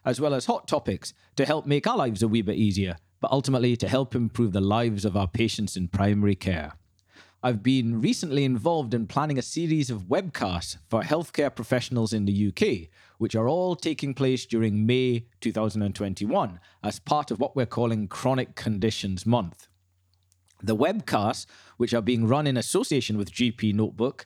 as well as hot topics to help make our lives a wee bit easier, but ultimately to help improve the lives of our patients in primary care. I've been recently involved in planning a series of webcasts for healthcare professionals in the UK, which are all taking place during May 2021 as part of what we're calling Chronic Conditions Month. The webcasts, which are being run in association with GP Notebook,